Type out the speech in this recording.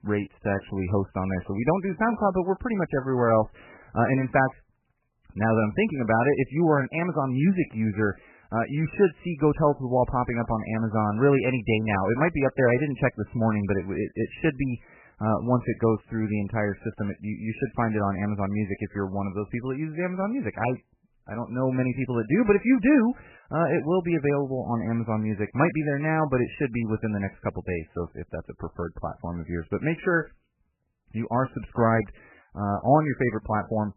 rates to actually host on there, so we don't do SoundCloud, but we're pretty much everywhere else, uh, and in fact, now that I'm thinking about it, if you are an Amazon Music user, uh, you should see Go to the Wall popping up on Amazon really any day now, it might be up there, I didn't check this morning, but it, it, it should be uh, once it goes through the entire system, it, you, you should find it on Amazon Music if you're one of those people that uses Amazon Music, I i don't know many people that do but if you do uh, it will be available on amazon music might be there now but it should be within the next couple of days so if, if that's a preferred platform of yours but make sure you are subscribed uh, on your favorite platform